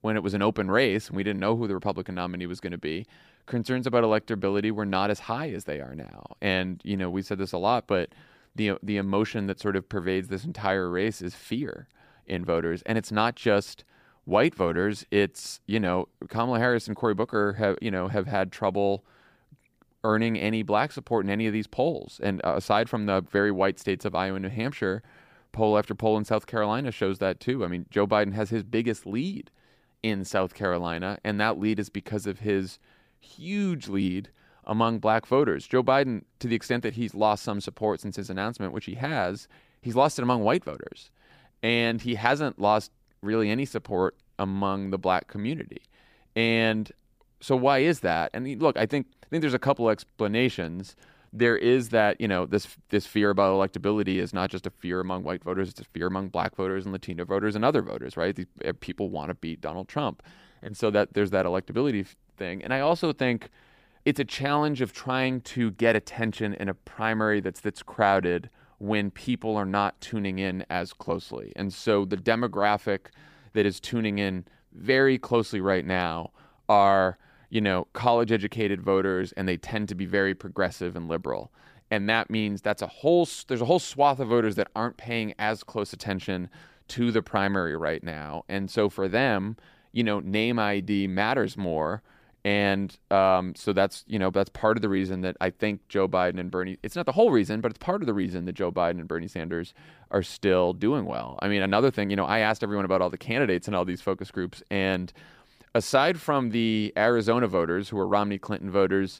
when it was an open race and we didn't know who the Republican nominee was going to be, concerns about electability were not as high as they are now. And you know, we said this a lot, but the the emotion that sort of pervades this entire race is fear in voters, and it's not just white voters. It's you know, Kamala Harris and Cory Booker have you know have had trouble. Earning any black support in any of these polls. And uh, aside from the very white states of Iowa and New Hampshire, poll after poll in South Carolina shows that too. I mean, Joe Biden has his biggest lead in South Carolina, and that lead is because of his huge lead among black voters. Joe Biden, to the extent that he's lost some support since his announcement, which he has, he's lost it among white voters. And he hasn't lost really any support among the black community. And so why is that? And look, I think I think there's a couple explanations. There is that you know this this fear about electability is not just a fear among white voters; it's a fear among black voters and Latino voters and other voters. Right? These, people want to beat Donald Trump, and so that there's that electability thing. And I also think it's a challenge of trying to get attention in a primary that's that's crowded when people are not tuning in as closely. And so the demographic that is tuning in very closely right now are you know, college educated voters and they tend to be very progressive and liberal. And that means that's a whole, there's a whole swath of voters that aren't paying as close attention to the primary right now. And so for them, you know, name ID matters more. And um, so that's, you know, that's part of the reason that I think Joe Biden and Bernie, it's not the whole reason, but it's part of the reason that Joe Biden and Bernie Sanders are still doing well. I mean, another thing, you know, I asked everyone about all the candidates and all these focus groups and, aside from the arizona voters who are romney clinton voters